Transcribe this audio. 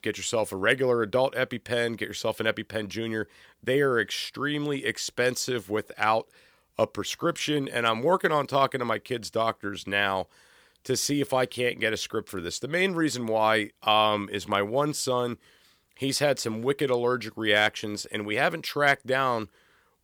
get yourself a regular adult EpiPen, get yourself an EpiPen Jr. They are extremely expensive without a prescription. And I'm working on talking to my kids' doctors now to see if I can't get a script for this. The main reason why um, is my one son, he's had some wicked allergic reactions, and we haven't tracked down